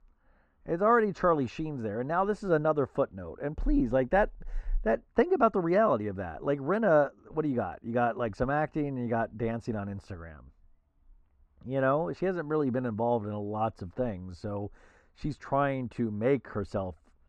it's already charlie sheens there and now this is another footnote and please like that that think about the reality of that like renna what do you got you got like some acting and you got dancing on instagram you know she hasn't really been involved in lots of things, so she's trying to make herself